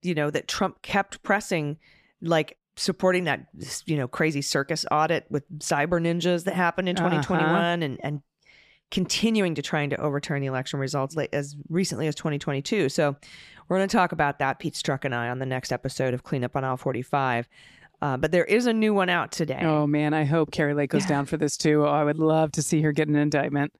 You know that Trump kept pressing, like supporting that you know crazy circus audit with cyber ninjas that happened in uh-huh. 2021, and, and continuing to trying to overturn the election results late, as recently as 2022. So we're going to talk about that. Pete Struck and I on the next episode of Clean Up on Aisle 45. Uh, but there is a new one out today. Oh man, I hope Carrie Lake goes yeah. down for this too. Oh, I would love to see her get an indictment.